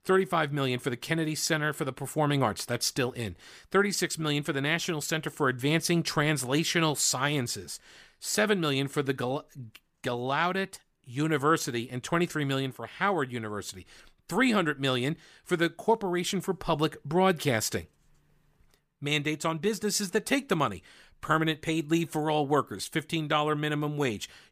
thirty-five million for the Kennedy Center for the Performing Arts. That's still in. Thirty-six million for the National Center for Advancing Trans. Relational sciences: seven million for the Gallaudet G- University and twenty-three million for Howard University. Three hundred million for the Corporation for Public Broadcasting. Mandates on businesses that take the money. Permanent paid leave for all workers. $15 minimum wage.